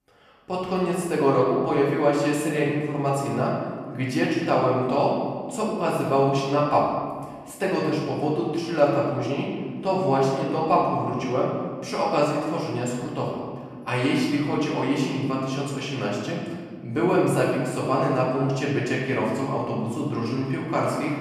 Pod koniec tego roku pojawiła się seria informacyjna, gdzie czytałem to, co ukazywało się na PAP. Z tego też powodu 3 lata później to właśnie do PAPu wróciłem przy okazji tworzenia skrótowa. A jeśli chodzi o jesień 2018 byłem zafiksowany na punkcie bycia kierowcą autobusu drużyny piłkarskich,